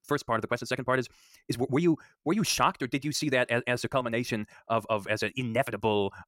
first part of the question. The second part is: Is w- were you? Were you shocked, or did you see that as, as a culmination of, of as an inevitable